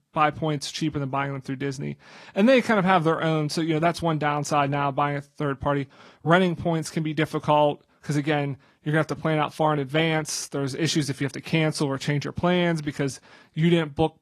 buy points cheaper than buying them through Disney. And they kind of have their own. So, you know, that's one downside now, buying a third party. Running points can be difficult because, again, you're going to have to plan out far in advance. There's issues if you have to cancel or change your plans because you didn't book